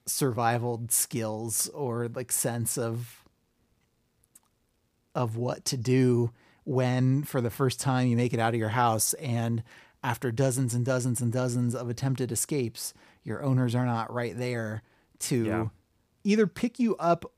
survival skills or like sense of of what to do when for the first time you make it out of your house and after dozens and dozens and dozens of attempted escapes your owners are not right there to yeah. Either pick you up